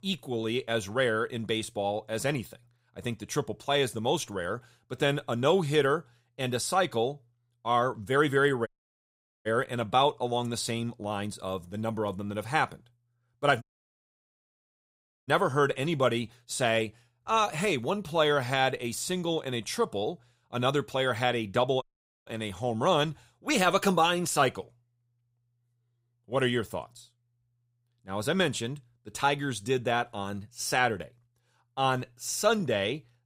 equally as rare in baseball as anything. I think the triple play is the most rare, but then a no hitter and a cycle. Are very, very rare and about along the same lines of the number of them that have happened. But I've never heard anybody say, uh, hey, one player had a single and a triple, another player had a double and a home run. We have a combined cycle. What are your thoughts? Now, as I mentioned, the Tigers did that on Saturday. On Sunday,